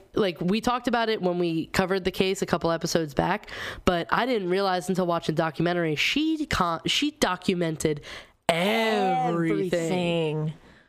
like we talked about it when we covered the case a couple episodes back but i didn't realize until watching the documentary she con- she documented everything.